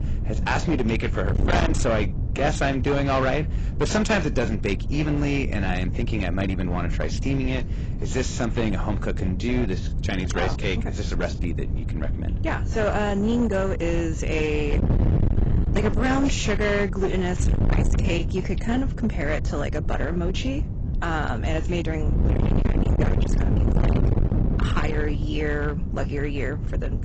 has asked me to make it for her friends, so I guess I'm doing all right. But sometimes it doesn't bake evenly, and I am thinking I might even want to try steaming it. Is this something a home cook can do? This Chinese rice oh, cake? Okay. Is this a recipe that you can recommend? Yeah. so uh, Ningo is a like a brown sugar glutinous rice cake you could kind of compare it to like a butter mochi um, and it's made during Lunar new year ningo just kind of means like higher year luckier year for the